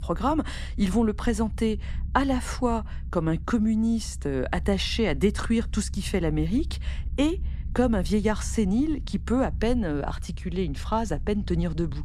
programme. Ils vont le présenter à la fois comme un communiste attaché à détruire tout ce qui fait l'Amérique, et comme un vieillard sénile qui peut à peine articuler une phrase, à peine tenir